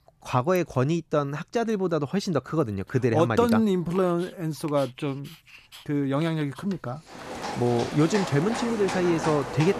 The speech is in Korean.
과거에 권위 있던 학자들보다도 훨씬 더 크거든요. 그 대에 어떤 인플루언서가 좀그 영향력이 큽니까? 뭐, 요즘 젊은 친구들 사이에서 되게